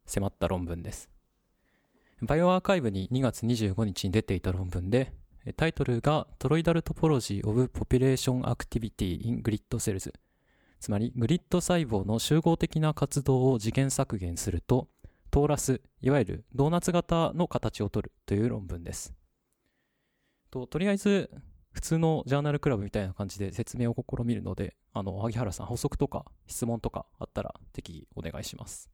迫った論文です。バイオアーカイブに2月25日に出ていた論文で、タイトルがトロイダルトポロジーオブポピレーションアクティビティイングリッドセルズつまりグリッド細胞の集合的な活動を次元削減するとトーラスいわゆるドーナツ型の形をとるという論文ですととりあえず普通のジャーナルクラブみたいな感じで説明を試みるのであの萩原さん補足とか質問とかあったら適宜お願いします